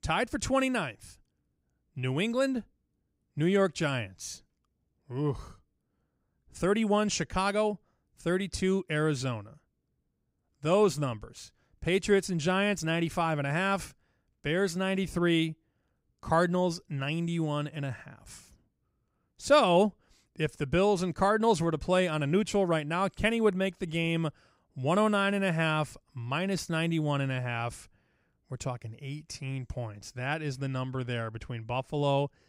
Tied for 29th, New England, New York Giants. Ooh. 31 Chicago, 32 Arizona. Those numbers. Patriots and Giants, 95.5. Bears, 93. Cardinals, 91.5. So, if the Bills and Cardinals were to play on a neutral right now, Kenny would make the game 109.5 minus 91.5. We're talking 18 points. That is the number there between Buffalo